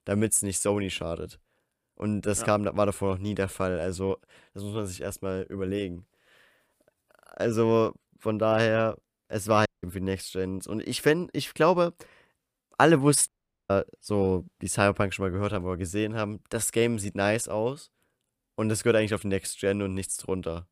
damit es nicht Sony schadet. Und das ja. kam war davor noch nie der Fall. Also das muss man sich erstmal überlegen. Also von daher, es war halt eben für die Next-Gen. Und ich, fänd, ich glaube, alle wussten so die Cyberpunk schon mal gehört haben oder gesehen haben, das Game sieht nice aus und es gehört eigentlich auf Next-Gen und nichts drunter.